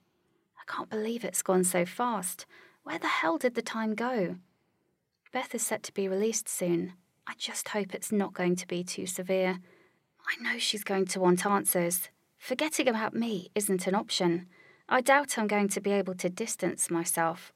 I can't believe it's gone so fast. Where the hell did the time go? Beth is set to be released soon. I just hope it's not going to be too severe. I know she's going to want answers. Forgetting about me isn't an option. I doubt I'm going to be able to distance myself